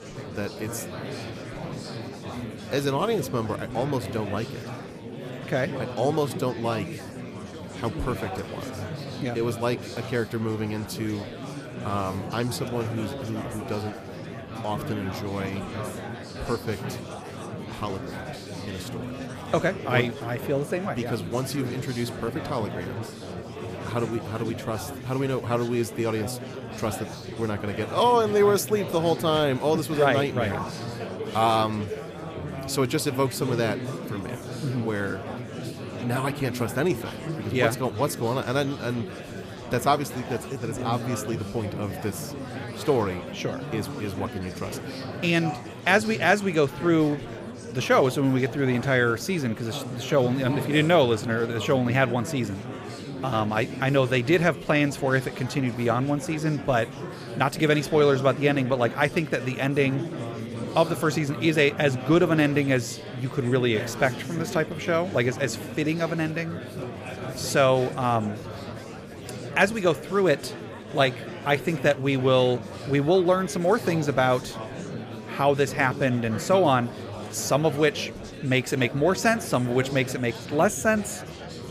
that it's as an audience member i almost don't like it okay i almost don't like how perfect it was yeah it was like a character moving into um i'm someone who's who who doesn't often enjoy perfect holograms in a story okay well, i i feel the same way because yeah. once you've introduced perfect holograms how do we? How do we trust? How do we know? How do we? as the audience trust that we're not going to get? Oh, and they were asleep the whole time. Oh, this was a right, nightmare. Right. Um, so it just evokes some of that for me, mm-hmm. where now I can't trust anything because yeah. what's going? What's going on? And then, and that's obviously that's, that is obviously the point of this story. Sure, is is what can you trust? And as we as we go through the show, so when we get through the entire season, because the show only, if you didn't know, listener, the show only had one season. Um, I, I know they did have plans for if it continued beyond one season but not to give any spoilers about the ending but like i think that the ending of the first season is a as good of an ending as you could really expect from this type of show like as as fitting of an ending so um, as we go through it like i think that we will we will learn some more things about how this happened and so on some of which makes it make more sense some of which makes it make less sense